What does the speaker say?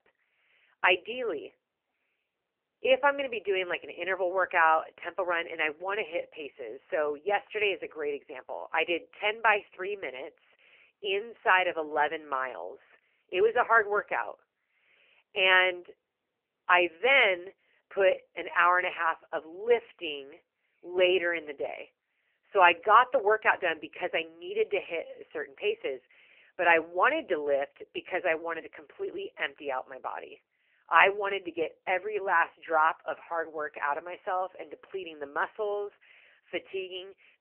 Ideally, if I'm gonna be doing like an interval workout, a tempo run, and I wanna hit paces. So, yesterday is a great example. I did 10 by 3 minutes inside of 11 miles, it was a hard workout. And I then put an hour and a half of lifting later in the day. So I got the workout done because I needed to hit certain paces, but I wanted to lift because I wanted to completely empty out my body. I wanted to get every last drop of hard work out of myself and depleting the muscles, fatiguing,